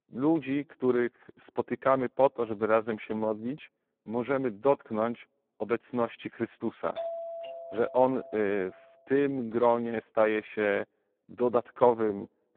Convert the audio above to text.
ludzi, których spotykamy po to, żeby razem się modlić, możemy dotknąć obecności Chrystusa, że On w w tym gronie staje się dodatkowym